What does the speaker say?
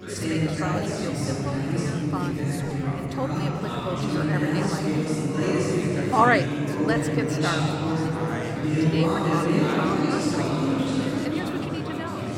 is to make astrology feel simple, clear, fun. And totally applicable to your everyday life. All right, let's get started. Today we're talking about Mercury. And here's what you need to know